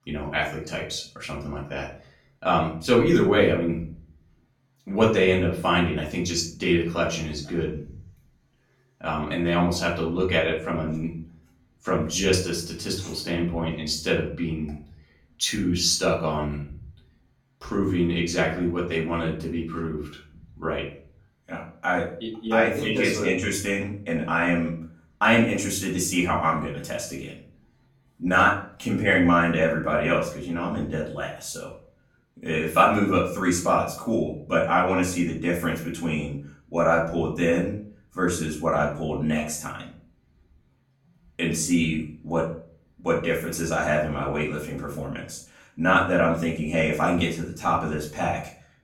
you know, athlete types or something like that. Um, so either way, I mean, what they end up finding, I think, just data collection is good, um, and they almost have to look at it from an, from just a statistical standpoint instead of being too stuck on proving exactly what they wanted to be proved, right? Yeah, I, it, yeah, I, I think, think it's what... interesting, and I am i am interested to see how i'm going to test again not comparing mine to everybody else because you know i'm in dead last so if i move up three spots cool but i want to see the difference between what i pulled then versus what i pulled next time and see what what differences i have in my weightlifting performance not that i'm thinking hey if i can get to the top of this pack